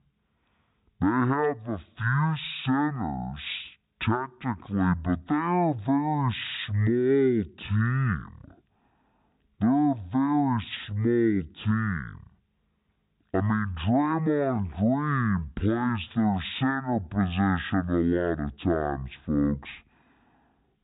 they have a few centers, technically, but they are a very small team. They're a very small team. I mean, Draymond Green plays their center position a lot of times, folks.